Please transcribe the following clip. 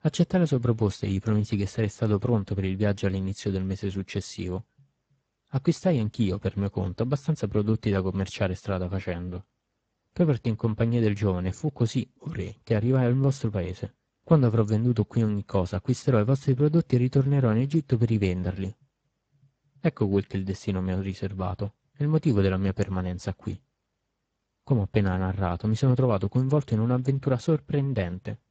Accettò la sua proposta e gli promisi che sarei stato pronto per il viaggio all'inizio del mese successivo. Acquistai anch'io per mio conto abbastanza prodotti da commerciare strada facendo, poi partì in compagnia del giovane fu così, o oh re, che arrivai al vostro paese. Quando avrò venduto qui ogni cosa, acquisterò i vostri prodotti e ritornerò in Egitto per rivenderli. Ecco quel che il destino mi ha riservato il motivo della mia permanenza qui, come ho appena narrato, mi sono trovato coinvolto in un'avventura sorprendente.